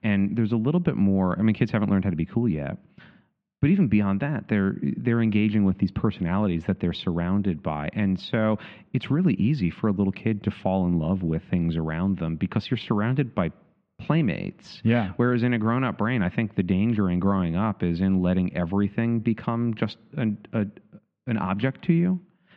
And there's a little bit more. I mean, kids haven't learned how to be cool yet. But even beyond that, they're they're engaging with these personalities that they're surrounded by. And so it's really easy for a little kid to fall in love with things around them because you're surrounded by Playmates. Yeah. Whereas in a grown up brain, I think the danger in growing up is in letting everything become just an, a, an object to you.